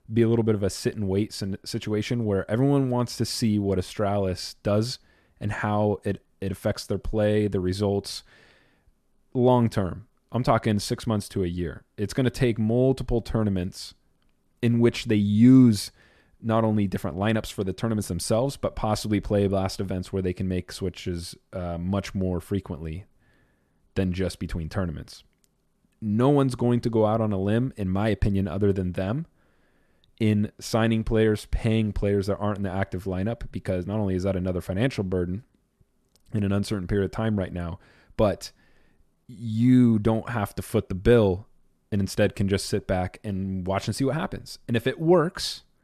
be a little bit of a sit and wait situation where everyone wants to see what Astralis does. And how it, it affects their play, the results, long term. I'm talking six months to a year. It's going to take multiple tournaments in which they use not only different lineups for the tournaments themselves, but possibly play blast events where they can make switches uh, much more frequently than just between tournaments. No one's going to go out on a limb, in my opinion, other than them in signing players, paying players that aren't in the active lineup, because not only is that another financial burden in an uncertain period of time right now, but you don't have to foot the bill and instead can just sit back and watch and see what happens. And if it works